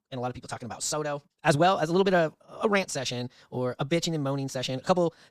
and a lot of people talking about Soto as well as a little bit of a rant session or a bitching and moaning session a couple